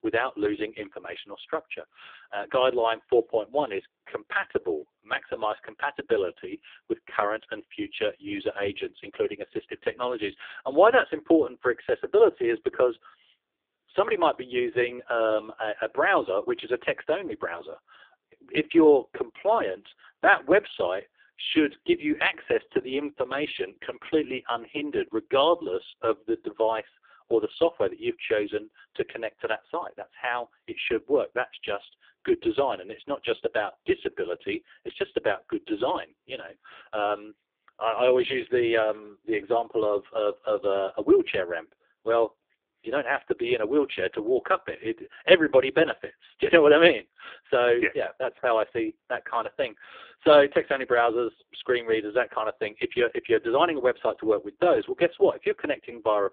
without losing information or structure. Uh, guideline 4.1 is compatible, maximize compatibility with current and future user agents, including assistive technologies. And why that's important for accessibility is because somebody might be using um, a, a browser, which is a text only browser. If you're compliant, that website. Should give you access to the information completely unhindered, regardless of the device or the software that you've chosen to connect to that site. That's how it should work. That's just good design, and it's not just about disability. It's just about good design. You know, um, I, I always use the um, the example of of of a, a wheelchair ramp. Well you don't have to be in a wheelchair to walk up it, it everybody benefits do you know what i mean so yeah, yeah that's how i see that kind of thing so text only browsers screen readers that kind of thing if you if you're designing a website to work with those well guess what if you're connecting via a